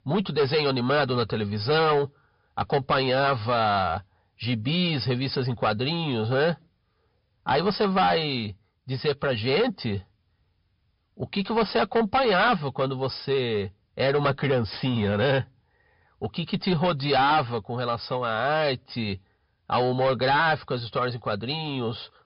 muito desenho animado na televisão, acompanhava gibis, revistas em quadrinhos, né? Aí você vai dizer pra gente o que, que você acompanhava quando você era uma criancinha, né? O que, que te rodeava com relação à arte, ao humor gráfico, às histórias em quadrinhos,